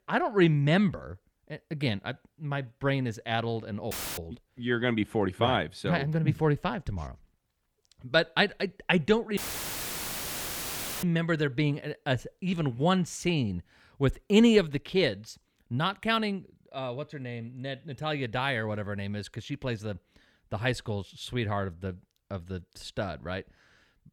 i, I don't remember again I, my brain is addled and old you're gonna be 45 so I'm gonna be 45 tomorrow but I, I I don't remember there being a, a, even one scene with any of the kids, not counting uh, what's her name, Ned, Natalia Dyer, whatever her name is, because she plays the, the high school sweetheart of the of the stud, right?